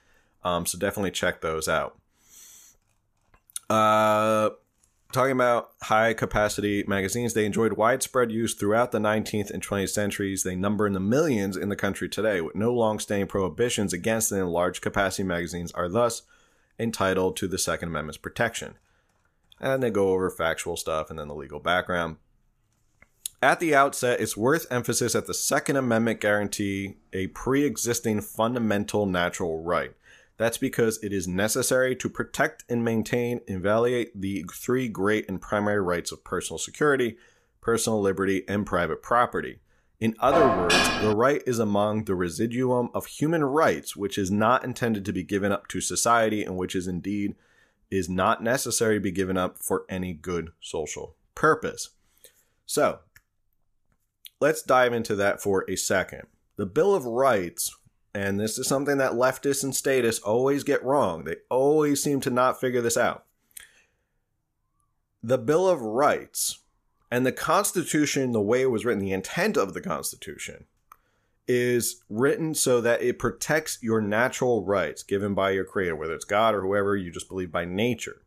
Um, so definitely check those out. Uh talking about high capacity magazines they enjoyed widespread use throughout the 19th and 20th centuries they number in the millions in the country today with no long-standing prohibitions against them large capacity magazines are thus entitled to the second amendment's protection and they go over factual stuff and then the legal background at the outset it's worth emphasis that the second amendment guarantees a pre-existing fundamental natural right that's because it is necessary to protect and maintain and validate the three great and primary rights of personal security, personal liberty and private property. In other words, the right is among the residuum of human rights which is not intended to be given up to society and which is indeed is not necessary to be given up for any good social purpose. So, let's dive into that for a second. The Bill of Rights and this is something that leftists and statists always get wrong. They always seem to not figure this out. The Bill of Rights and the Constitution, the way it was written, the intent of the Constitution is written so that it protects your natural rights given by your Creator, whether it's God or whoever, you just believe by nature.